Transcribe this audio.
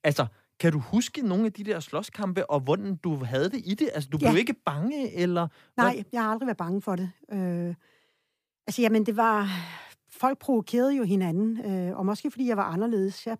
Altså... Kan du huske nogle af de der slåskampe, og hvordan du havde det i det? Altså, du ja. blev ikke bange, eller? Nej, jeg har aldrig været bange for det. Øh... Altså, jamen, det var... Folk provokerede jo hinanden, øh, og måske fordi jeg var anderledes.